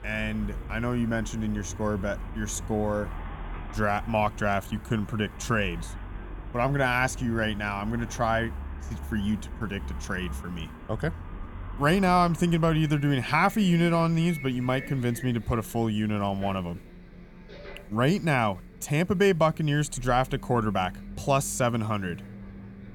And I know you mentioned in your score bet your score draft mock draft, you couldn't predict trades. But I'm gonna ask you right now, I'm gonna try. For you to predict a trade for me. Okay. Right now, I'm thinking about either doing half a unit on these, but you might convince me to put a full unit on one of them. Right now, Tampa Bay Buccaneers to draft a quarterback plus 700.